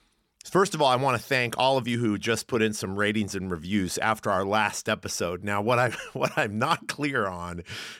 First of all, I want to thank all of you who just put in some ratings and reviews after our last episode. Now, what I what I'm not clear on